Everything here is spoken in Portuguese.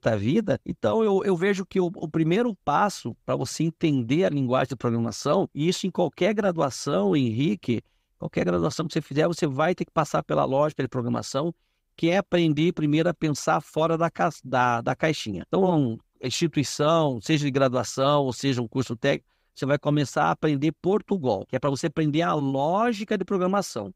a vida. Então, eu, eu vejo que o, o primeiro passo para você entender a linguagem de programação, e isso em qualquer graduação, Henrique... Qualquer graduação que você fizer, você vai ter que passar pela lógica de programação, que é aprender primeiro a pensar fora da, ca... da... da caixinha. Então, instituição, seja de graduação, ou seja, um curso técnico, você vai começar a aprender Portugal, que é para você aprender a lógica de programação.